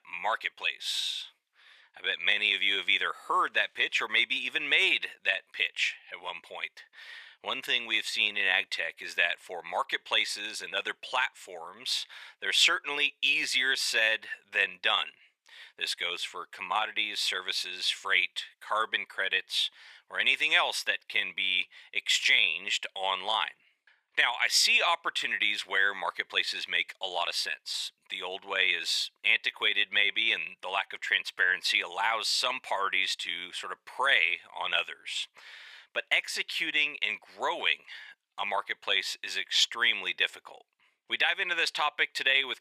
marketplace. I bet many of you have either heard that pitch or maybe even made that pitch at one point. One thing we have seen in AgTech is that for marketplaces and other platforms, they're certainly easier said than done. This goes for commodities, services, freight, carbon credits, or anything else that can be exchanged online. Now, I see opportunities where marketplaces make a lot of sense. The old way is antiquated, maybe, and the lack of transparency allows some parties to sort of prey on others. But executing and growing a marketplace is extremely difficult. We dive into this topic today with